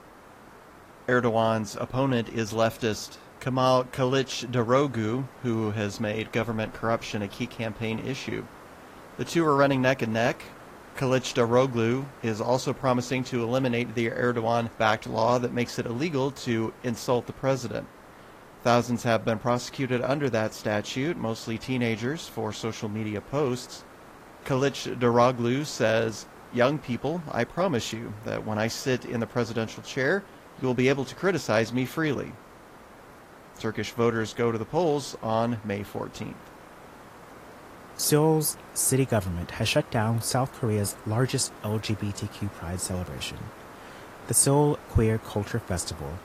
Erdogan's opponent is leftist Kemal Kılıçdaroğlu, who has made government corruption a key campaign issue. The two are running neck and neck. Kalich Daroglu is also promising to eliminate the Erdogan-backed law that makes it illegal to insult the president. Thousands have been prosecuted under that statute, mostly teenagers for social media posts. Kalich Daroglu says, "Young people, I promise you that when I sit in the presidential chair, You will be able to criticize me freely. Turkish voters go to the polls on May 14th. Seoul's city government has shut down South Korea's largest LGBTQ pride celebration. The Seoul Queer Culture Festival